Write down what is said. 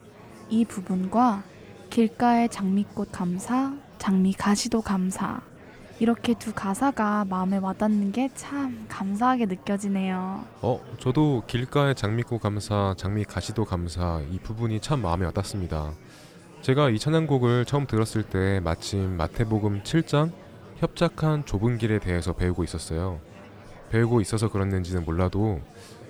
이 부분과 길가에 장미꽃 감사, 장미 가시도 감사. 이렇게 두 가사가 마음에 와닿는 게참 감사하게 느껴지네요. 어, 저도 길가의 장미꽃 감사, 장미 가시도 감사. 이 부분이 참 마음에 와닿습니다. 제가 이 찬양곡을 처음 들었을 때 마침 마태복음 7장 협착한 좁은 길에 대해서 배우고 있었어요. 배우고 있어서 그런지는 몰라도